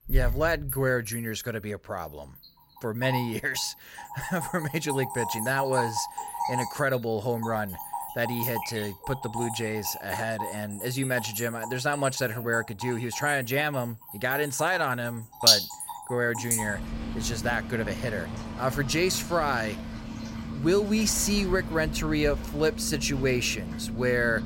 Yeah. Vlad Guerrero Jr. is going to be a problem for many years for major league pitching. That was an incredible home run that he had to put the blue Jays ahead. And as you mentioned, Jim, there's not much that Herrera could do. He was trying to jam him. He got inside on him, but Guerrero Jr. is just that good of a hitter. Uh, for Jace Fry. Will we see Rick Renteria flip situations where